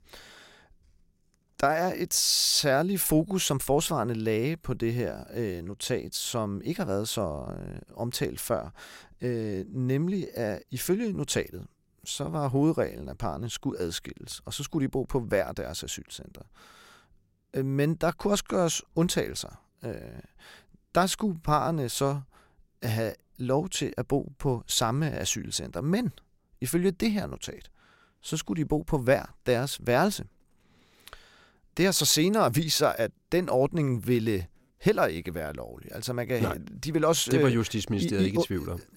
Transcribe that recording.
Der er et særligt fokus, som forsvarende lagde på det her øh, notat, som ikke har været så øh, omtalt før. Øh, nemlig at ifølge notatet, så var hovedreglen, at parrene skulle adskilles, og så skulle de bo på hver deres asylcenter. Men der kunne også gøres undtagelser. Der skulle parerne så have lov til at bo på samme asylcenter, men ifølge det her notat, så skulle de bo på hver deres værelse. Det her så senere viser, at den ordning ville heller ikke være lovlig. Altså man kan, Nej, de vil også. Det var Justitsministeriet øh, i, i, ikke i tvivl